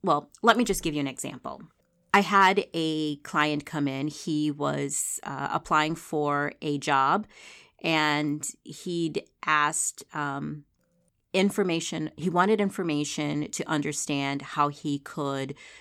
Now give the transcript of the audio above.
well, let me just give you an example. I had a client come in. He was uh, applying for a job, and he'd asked um, information. He wanted information to understand how he could